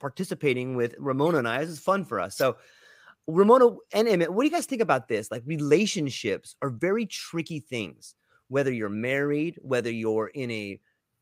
with Ramona and I, this is fun for us. So Ramona and Emmett, what do you guys think about this? Like relationships are very tricky things, whether you're married, whether you're in a,